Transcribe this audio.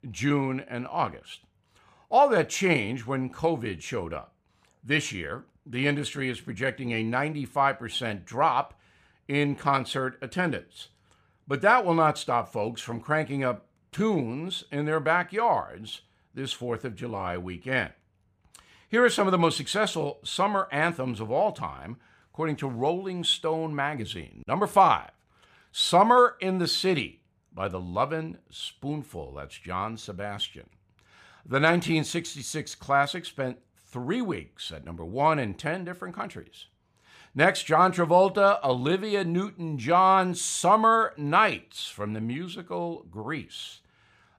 June and August. All that changed when COVID showed up. This year, the industry is projecting a 95% drop in concert attendance. But that will not stop folks from cranking up tunes in their backyards this Fourth of July weekend. Here are some of the most successful summer anthems of all time, according to Rolling Stone Magazine. Number five, Summer in the City. By the Lovin' Spoonful, that's John Sebastian. The 1966 classic spent three weeks at number one in 10 different countries. Next, John Travolta, Olivia Newton John, Summer Nights from the musical Greece.